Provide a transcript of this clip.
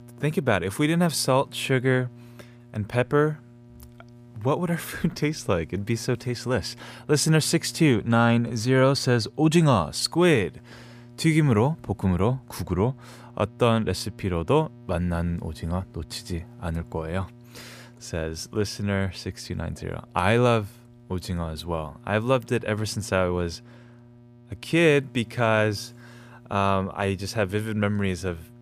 Think about it. If we didn't have salt, sugar, and pepper... What would our food taste like? It'd be so tasteless. Listener six two nine zero says, "오징어, squid, 튀김으로, 볶음으로, 국으로 어떤 레시피로도 banan 오징어 놓치지 않을 거예요." Says listener six two nine zero. I love 오징어 as well. I've loved it ever since I was a kid because um, I just have vivid memories of